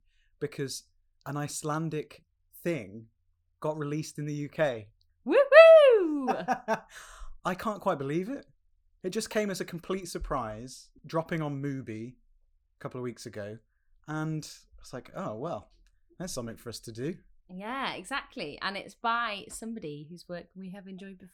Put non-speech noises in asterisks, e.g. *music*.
because an Icelandic thing got released in the UK. Woohoo! *laughs* I can't quite believe it. It just came as a complete surprise, dropping on Mubi a couple of weeks ago, and it's like, oh well, there's something for us to do. Yeah, exactly. And it's by somebody whose work we have enjoyed